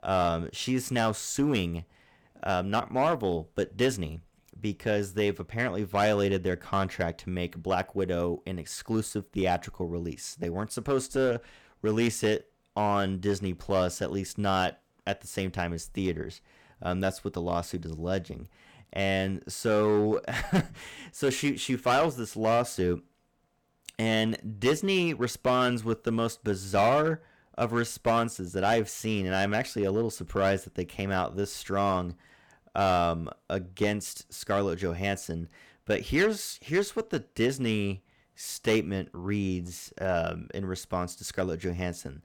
she's now suing, um, not Marvel but Disney, because they've apparently violated their contract to make Black Widow an exclusive theatrical release. They weren't supposed to release it on Disney Plus, at least not at the same time as theaters. Um, that's what the lawsuit is alleging, and so, so she she files this lawsuit, and Disney responds with the most bizarre. Of responses that I've seen, and I'm actually a little surprised that they came out this strong um, against Scarlett Johansson. But here's here's what the Disney statement reads um, in response to Scarlett Johansson.